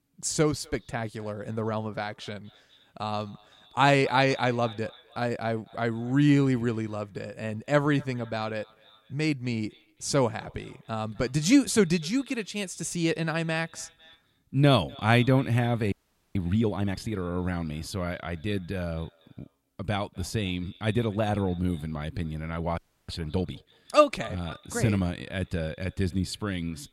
so spectacular in the realm of action. Um, I, I, I loved it i I really really loved it and everything about it made me so happy um, but did you so did you get a chance to see it in imax no i don't have a real imax theater around me so i, I did uh, about the same i did a lateral move in my opinion and i watched it in dolby okay uh, Great. cinema at uh, at disney springs